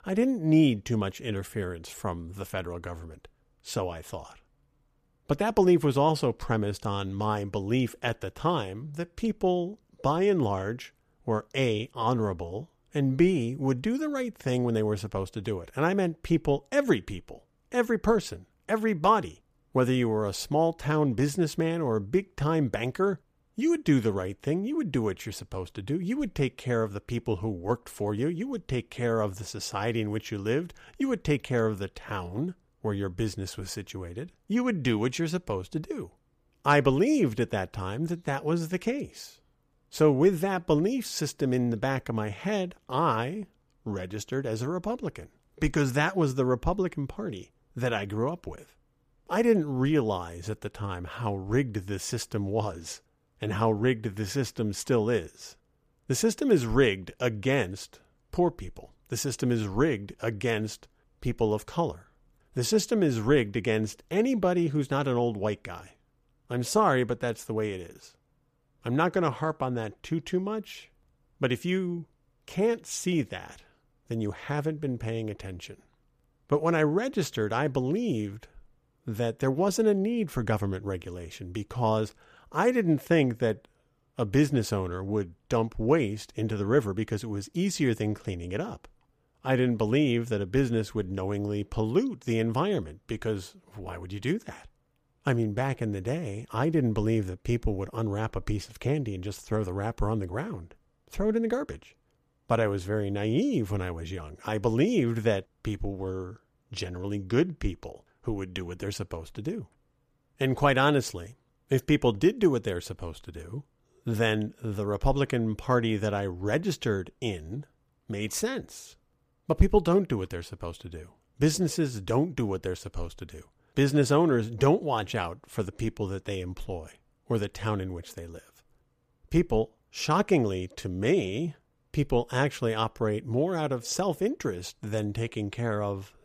I didn't need too much interference from the federal government so I thought but that belief was also premised on my belief at the time that people by and large were a honorable and b would do the right thing when they were supposed to do it and i meant people every people every person everybody whether you were a small town businessman or a big time banker you would do the right thing. You would do what you're supposed to do. You would take care of the people who worked for you. You would take care of the society in which you lived. You would take care of the town where your business was situated. You would do what you're supposed to do. I believed at that time that that was the case. So, with that belief system in the back of my head, I registered as a Republican because that was the Republican Party that I grew up with. I didn't realize at the time how rigged the system was and how rigged the system still is the system is rigged against poor people the system is rigged against people of color the system is rigged against anybody who's not an old white guy i'm sorry but that's the way it is i'm not going to harp on that too too much but if you can't see that then you haven't been paying attention but when i registered i believed that there wasn't a need for government regulation because I didn't think that a business owner would dump waste into the river because it was easier than cleaning it up. I didn't believe that a business would knowingly pollute the environment because why would you do that? I mean, back in the day, I didn't believe that people would unwrap a piece of candy and just throw the wrapper on the ground, throw it in the garbage. But I was very naive when I was young. I believed that people were generally good people who would do what they're supposed to do. And quite honestly, if people did do what they're supposed to do, then the Republican Party that I registered in made sense. But people don't do what they're supposed to do. Businesses don't do what they're supposed to do. Business owners don't watch out for the people that they employ or the town in which they live. People, shockingly to me, people actually operate more out of self interest than taking care of